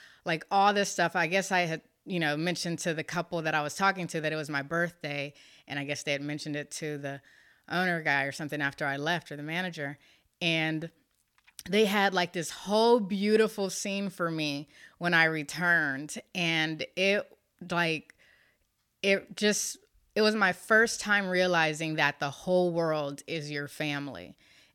like all this stuff. I guess I had, you know, mentioned to the couple that I was talking to that it was my birthday. And I guess they had mentioned it to the owner guy or something after I left or the manager. And they had like this whole beautiful scene for me when I returned. And it, like, it just, it was my first time realizing that the whole world is your family.